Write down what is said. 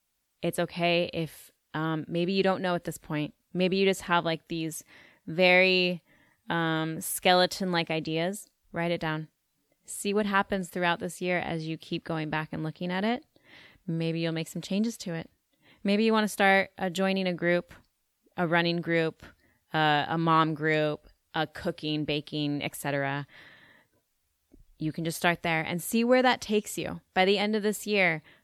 It's okay if um, maybe you don't know at this point. Maybe you just have like these very um, skeleton-like ideas. Write it down. See what happens throughout this year as you keep going back and looking at it. Maybe you'll make some changes to it. Maybe you want to start uh, joining a group, a running group, uh, a mom group, a cooking, baking, etc. You can just start there and see where that takes you. By the end of this year,